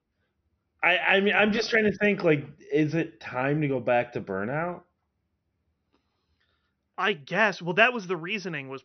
I, I mean i'm just trying to think like is it time to go back to burnout i guess well that was the reasoning was